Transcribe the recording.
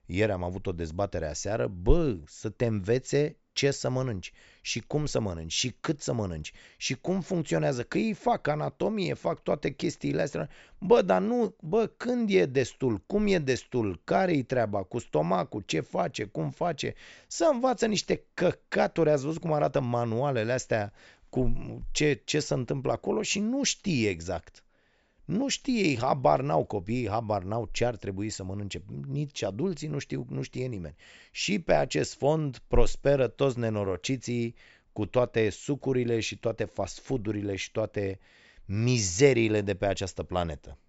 ieri, am avut o dezbatere aseară, bă, să te învețe ce să mănânci și cum să mănânci și cât să mănânci și cum funcționează, că ei fac anatomie, fac toate chestiile astea, bă, dar nu, bă, când e destul, cum e destul, care-i treaba, cu stomacul, ce face, cum face, să învață niște căcaturi, ați văzut cum arată manualele astea, cu ce, ce se întâmplă acolo și nu știi exact. Nu știe ei, habar n-au copiii, habar n-au ce ar trebui să mănânce. Nici adulții nu știu, nu știe nimeni. Și pe acest fond prosperă toți nenorociții cu toate sucurile și toate fast și toate mizeriile de pe această planetă.